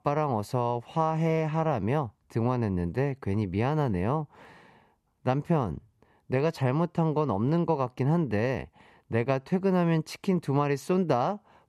어서 화해하라며 등원했는데 괜히 미안하네요. 남편 내가 잘못한 건 없는 것 같긴 한데 내가 퇴근하면 치킨 두 마리 쏜다.